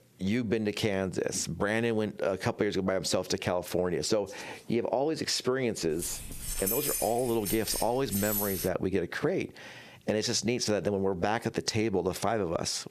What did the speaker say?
You've been to Kansas. Brandon went a couple years ago by himself to California. So you have all these experiences, and those are all little gifts, always memories that we get to create. And it's just neat, so that then when we're back at the table, the five of us,